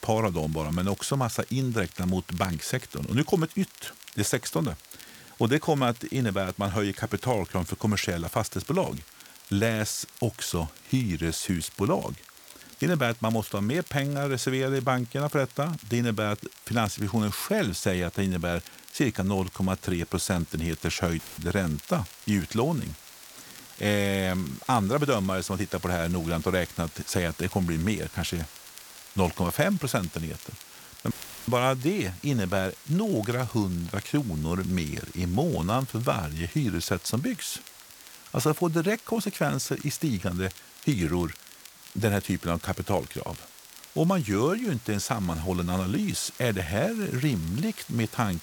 par av dem bara, men också massa indirekta mot banksektorn. Och Nu kommer ett ytt, det sextonde. Och Det kommer att innebära att man höjer kapitalkrav för kommersiella fastighetsbolag. Läs också hyreshusbolag. Det innebär att man måste ha mer pengar reserverade i bankerna för detta. Det innebär att finansrevisionen själv säger att det innebär cirka 0,3 procentenheters höjd ränta i utlåning. Eh, andra bedömare som har tittat på det här noggrant och räknat säger att det kommer bli mer, kanske 0,5 procentenheter. Men bara det innebär några hundra kronor mer i månaden för varje hyresrätt som byggs. Alltså får direkt konsekvenser i stigande hyror, den här typen av kapitalkrav. Och man gör ju inte en sammanhållen analys. Är det här rimligt med